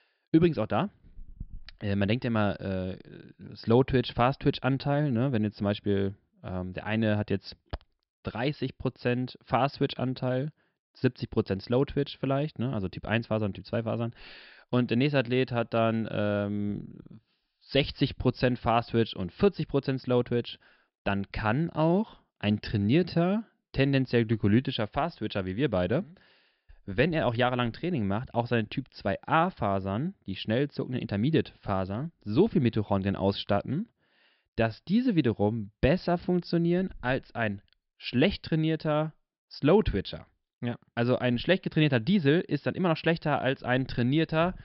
Übrigens auch da, äh, man denkt ja immer äh, Slow-Twitch, Fast-Twitch-Anteil, ne? wenn jetzt zum Beispiel ähm, der eine hat jetzt 30% Fast-Twitch-Anteil, 70% Slow Twitch vielleicht, ne? also Typ 1-Fasern und Typ 2-Fasern, und der nächste Athlet hat dann ähm, 60% Fast Twitch und 40% Slow Twitch. Dann kann auch ein trainierter, tendenziell glykolytischer Fast Twitcher, wie wir beide, mhm. wenn er auch jahrelang Training macht, auch seine Typ 2a-Fasern, die schnell zuckenden Intermediate-Fasern, so viel Mitochondrien ausstatten, dass diese wiederum besser funktionieren als ein schlecht trainierter Slow Twitcher. Ja. Also, ein schlecht getrainierter Diesel ist dann immer noch schlechter als ein trainierter